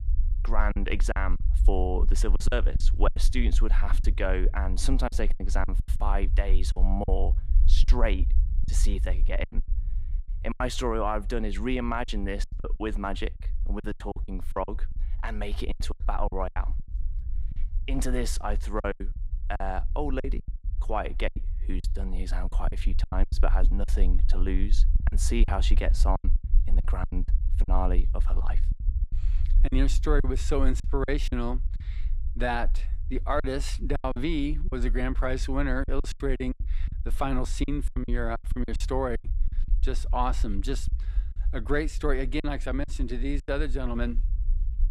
grand exam for the civil service where students would have to go and sometimes take an exam for five days or more straight to see if they could get in in my story what i've done is reimagine this but with magic and with a talking frog and make it into a battle royale into this i throw an old lady quiet gate who's done the exam quite a few times but has nothing to lose and see how she gets on in the grand Finale of her life, and your story was so inspirational that the artist Dalvi was a grand prize winner illustrating the final scene from your uh, from your story. Just awesome, just a great story. Again, like I mentioned to these other gentlemen,